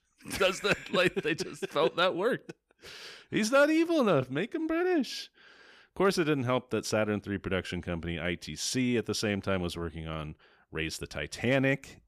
that, like, they just felt that worked. he's not evil enough. make him british. of course, it didn't help that saturn 3 production company itc at the same time was working on raise the titanic